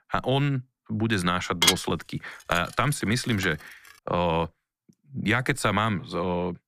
a on bude znášať dôsledky. A tam si myslím, že ó, ja keď sa mám